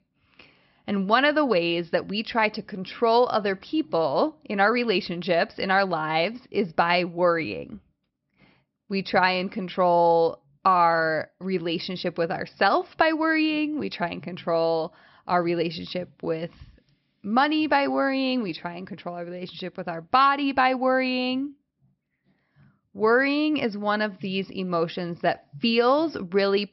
And one of the ways that we try to control other people in our relationships, in our lives, is by worrying. We try and control our relationship with ourselves by worrying. We try and control our relationship with money by worrying. We try and control our relationship with our body by worrying. Worrying is one of these emotions that feels really